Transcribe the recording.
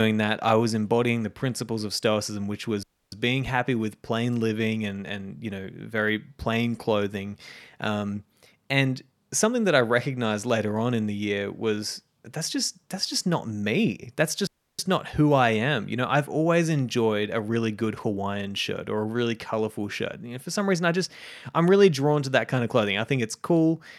that, I was embodying the principles of Stoicism, which was being happy with plain living and and you know very plain clothing, um, and something that I recognized later on in the year was. That's just that's just not me. That's just not who I am. You know, I've always enjoyed a really good Hawaiian shirt or a really colorful shirt. You know, for some reason, I just I'm really drawn to that kind of clothing. I think it's cool. Uh,